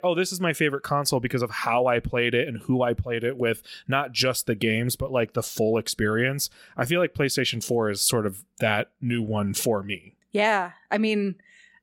oh, this is my favorite console because of how I played it and who I played it with, not just the games, but like the full experience. I feel like PlayStation 4 is sort of that new one for me. Yeah. I mean,